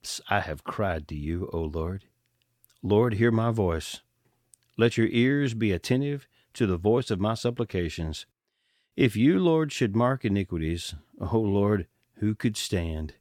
I have cried to you, O Lord. Lord, hear my voice. Let your ears be attentive to the voice of my supplications. If you, Lord, should mark iniquities, O Lord, who could stand?